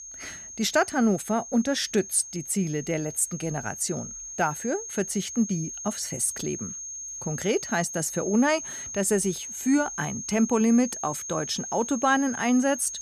Die Stadt Hannover unterstützt die Ziele der letzten Generation. Dafür verzichten die aufs Festkleben. Konkret heißt das für UNAI, dass er sich für ein Tempolimit auf deutschen Autobahnen einsetzt,